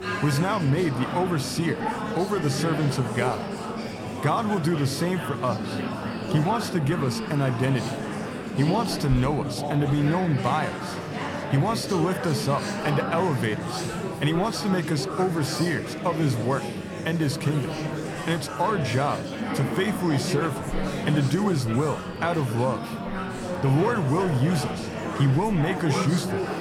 was now made the overseer over the servants of God. God will do the same for us. He wants to give us an identity. He wants to know us and to be known by us. He wants to lift us up and to elevate us, and he wants to make us overseers of his work and his kingdom. And it's our job to faithfully serve him and to do his will out of love. The Lord will use us. He will make us useful